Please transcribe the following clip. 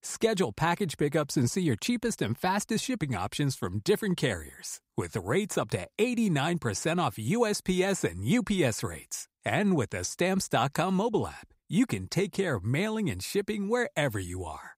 Schedule package pickups and see your cheapest and fastest shipping options from different carriers. With rates up to 89% off USPS and UPS rates. And with the Stamps.com mobile app, you can take care of mailing and shipping wherever you are.